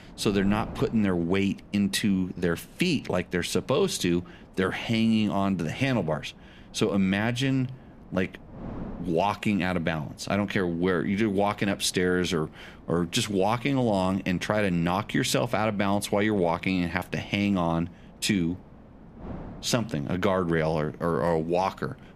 So they're not putting their weight into their feet like they're supposed to. They're hanging on to the handlebars. So imagine like, walking out of balance. I don't care where you do walking upstairs or or just walking along and try to knock yourself out of balance while you're walking and have to hang on to something, a guardrail or or, or a walker,